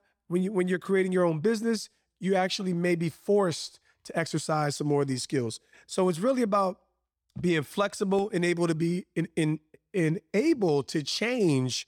when you when you're creating your own business, you actually may be forced to exercise some more of these skills so it's really about being flexible and able to be in, in, in able to change